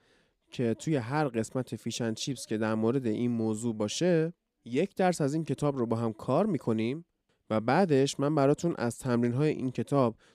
که توی هر قسمت فیشن چیپس که در مورد این موضوع باشه یک درس از این کتاب رو با هم کار میکنیم و بعدش من براتون از تمرین های این کتاب